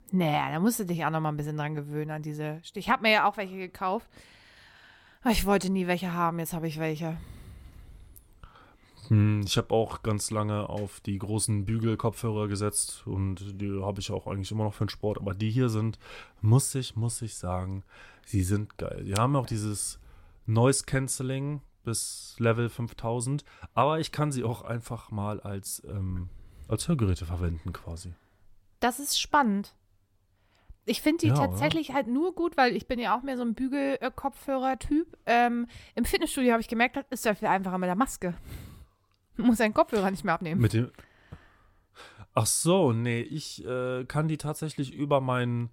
Naja, da musst du dich auch noch mal ein bisschen dran gewöhnen an diese Ich habe mir ja auch welche gekauft. Aber ich wollte nie welche haben, jetzt habe ich welche. Ich habe auch ganz lange auf die großen Bügelkopfhörer gesetzt und die habe ich auch eigentlich immer noch für den Sport, aber die hier sind, muss ich, muss ich sagen, sie sind geil. Die haben auch dieses Noise-Canceling bis Level 5000, aber ich kann sie auch einfach mal als, ähm, als Hörgeräte verwenden quasi. Das ist spannend. Ich finde die ja, tatsächlich oder? halt nur gut, weil ich bin ja auch mehr so ein bügelkopfhörer typ ähm, Im Fitnessstudio habe ich gemerkt, ist das ist ja viel einfacher mit der Maske. Muss seinen Kopfhörer nicht mehr abnehmen. Mit dem Ach so, nee, ich äh, kann die tatsächlich über, mein,